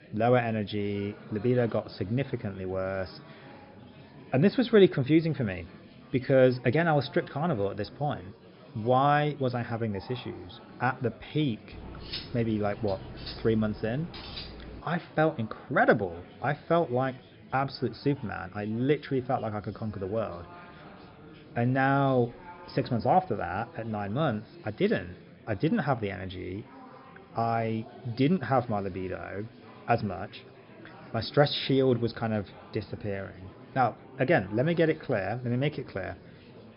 Lower energy, libido got significantly worse. And this was really confusing for me because, again, I was strict carnival at this point. Why was I having these issues? At the peak, maybe like what, three months in, I felt incredible. I felt like absolute Superman. I literally felt like I could conquer the world. And now, six months after that, at nine months, I didn't. I didn't have the energy i didn't have my libido as much my stress shield was kind of disappearing now again let me get it clear let me make it clear